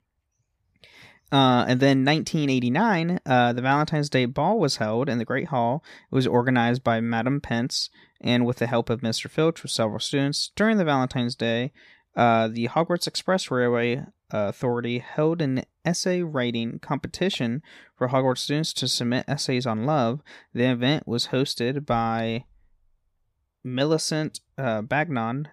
then nineteen eighty nine, 1989, uh, the Valentine's Day ball was held in the Great Hall. It was organized by Madam Pence and with the help of Mr. Filch, with several students. During the Valentine's Day, uh, the Hogwarts Express Railway Authority held an essay writing competition for Hogwarts students to submit essays on love. The event was hosted by. Millicent uh, Bagnon,